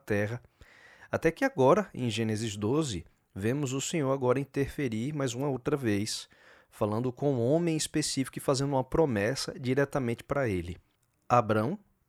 terra. Até que agora, em Gênesis 12, vemos o Senhor agora interferir mais uma outra vez, falando com um homem específico e fazendo uma promessa diretamente para ele. Abrão,